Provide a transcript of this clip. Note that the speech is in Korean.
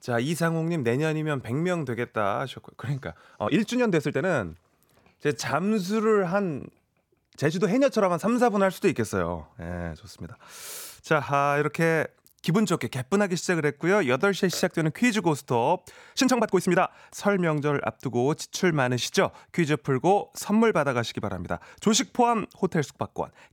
자, 이상욱님, 내년이면 100명 되겠다 하셨고요. 그러니까, 어, 1주년 됐을 때는, 이제 잠수를 한, 제주도 해녀처럼 한 3, 4분 할 수도 있겠어요. 예, 네, 좋습니다. 자, 이렇게 기분 좋게, 개뿐하게 시작을 했고요. 8시에 시작되는 퀴즈 고스톱 신청받고 있습니다. 설명절 앞두고 지출 많으시죠? 퀴즈 풀고 선물 받아가시기 바랍니다. 조식 포함, 호텔 숙박권,